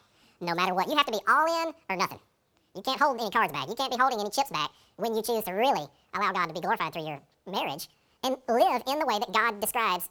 no matter what. You have to be all in or nothing. You can't hold any cards back. You can't be holding any chips back when you choose to really allow God to be glorified through your marriage and live in the way that God describes,